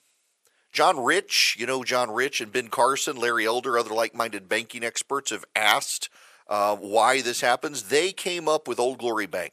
John Rich, you know, John Rich and Ben Carson, Larry Elder, other like minded banking experts have asked uh, why this happens. They came up with Old Glory